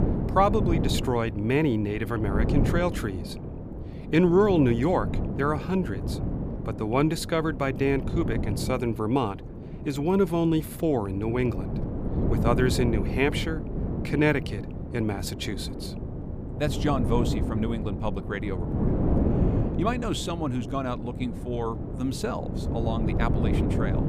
probably destroyed many Native American trail trees. In rural New York, there are hundreds, but the one discovered by Dan Kubik in southern Vermont is one of only four in New England, with others in New Hampshire, Connecticut, and Massachusetts. That's John Vosey from New England Public Radio reporting. You might know someone who's gone out looking for themselves along the Appalachian Trail.